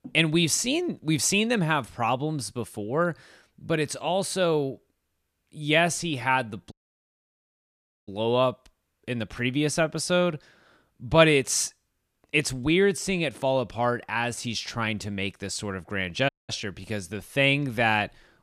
and we've seen we've seen them have problems before, but it's also yes, he had the blow up in the previous episode, but it's it's weird seeing it fall apart as he's trying to make this sort of grand gesture because the thing that